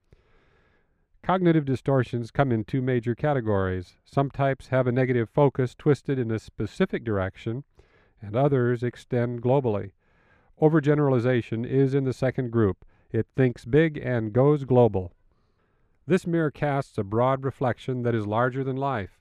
Cognitive distortions come in two major categories. Some types have a negative focus twisted in a specific direction, and others extend globally. Overgeneralization is in the second group it thinks big and goes global. This mirror casts a broad reflection that is larger than life.